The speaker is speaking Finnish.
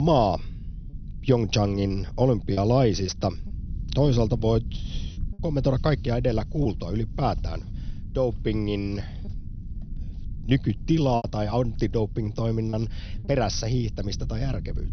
maa Pjongjangin olympialaisista? Toisaalta voit kommentoida kaikkia edellä kuultua ylipäätään dopingin nykytilaa tai antidoping-toiminnan perässä hiihtämistä tai